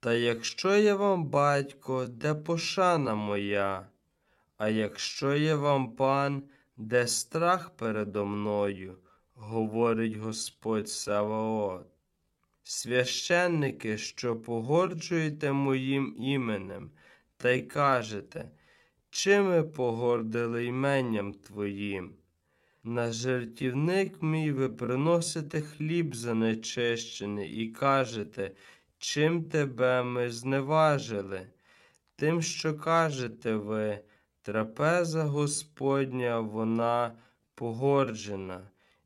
та якщо я вам батько, де пошана моя, а якщо я вам пан, де страх передо мною, говорить Господь Саваот. Священники, що погорджуєте моїм іменем, та й кажете, Чим ми погордили йменням Твоїм? На жертівник мій ви приносите хліб занечищений і кажете, чим тебе ми зневажили, тим, що кажете ви, трапеза Господня, вона погорджена.